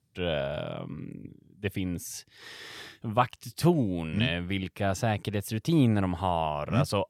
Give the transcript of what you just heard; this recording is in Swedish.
eh, det finns vaktton, mm. vilka säkerhetsrutiner de har, mm. alltså